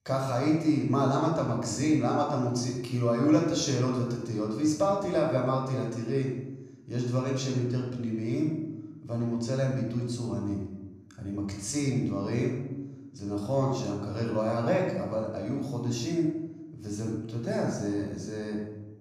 ככה הייתי, מה, למה אתה מגזים? למה אתה מוציא... כאילו, היו לה את השאלות ואת הטיות, והסברתי לה ואמרתי לה, תראי, יש דברים שהם יותר פנימיים, ואני מוצא להם ביטוי צורני. אני מקצין דברים. זה נכון שהמקרר לא היה ריק, אבל היו חודשים, וזה, אתה יודע, זה, זה,